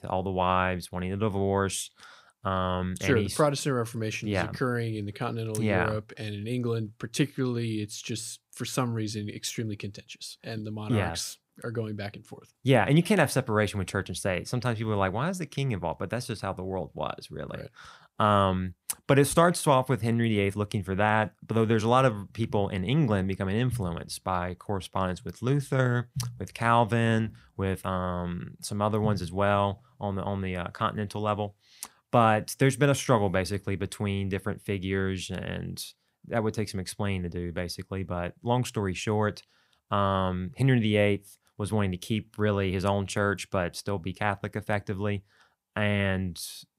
all the wives wanting a divorce. um Sure, and the Protestant Reformation is yeah. occurring in the continental yeah. Europe and in England, particularly. It's just for some reason extremely contentious, and the monarchs. Yeah. Are going back and forth. Yeah, and you can't have separation with church and state. Sometimes people are like, "Why is the king involved?" But that's just how the world was, really. Right. Um, but it starts off with Henry VIII looking for that. Although there's a lot of people in England becoming influenced by correspondence with Luther, with Calvin, with um, some other mm-hmm. ones as well on the on the uh, continental level. But there's been a struggle basically between different figures, and that would take some explaining to do, basically. But long story short, um, Henry the was wanting to keep really his own church, but still be Catholic effectively. And